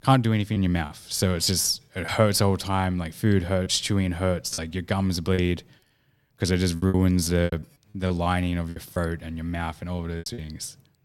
can't do anything in your mouth. So it's just it hurts all the time. Like food hurts, chewing hurts, like your gums bleed. Cause it just ruins the the lining of your throat and your mouth and all of those things.